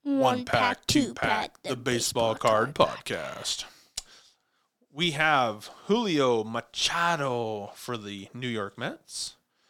one pack, pack two pack, pack the, the baseball, baseball card, card podcast. podcast we have julio machado for the new york mets